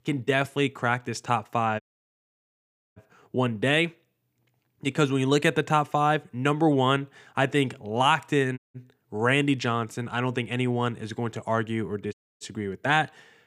can definitely crack this top five one day because when you look at the top five number one i think locked in randy johnson i don't think anyone is going to argue or disagree with that